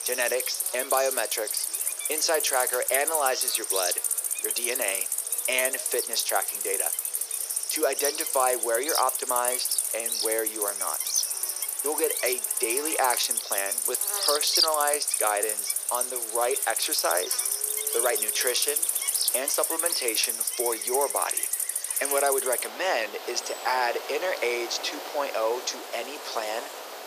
genetics and biometrics inside tracker analyzes your blood your dna and fitness tracking data to identify where you're optimized and where you are not you will get a daily action plan with personalized guidance on the right exercise the right nutrition and supplementation for your body and what i would recommend is to add inner age 2.0 to any plan